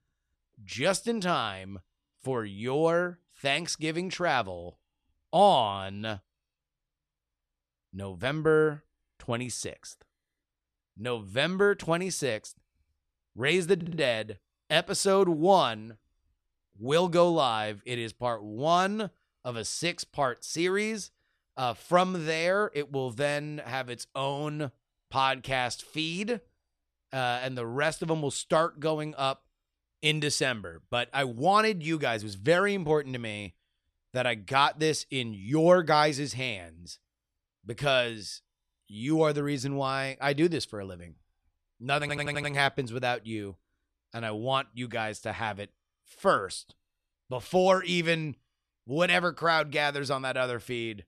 just in time for your. Thanksgiving travel on November 26th. November 26th, Raise the Dead, episode one, will go live. It is part one of a six part series. Uh, from there, it will then have its own podcast feed, uh, and the rest of them will start going up. In December, but I wanted you guys, it was very important to me that I got this in your guys' hands because you are the reason why I do this for a living. Nothing happens without you. And I want you guys to have it first before even whatever crowd gathers on that other feed